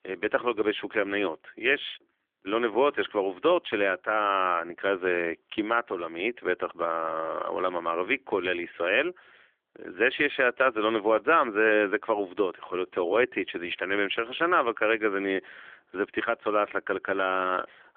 בטח לא לגבי שוקי המניות. יש, לא נבואות, יש כבר עובדות של האטה, נקרא לזה כמעט עולמית, בטח בעולם המערבי, כולל ישראל. זה שיש האטה זה לא נבואת זעם, זה, זה כבר עובדות, יכול להיות תיאורטית שזה ישתנה בהמשך השנה, אבל כרגע זה, נה, זה פתיחת צולעת לכלכלה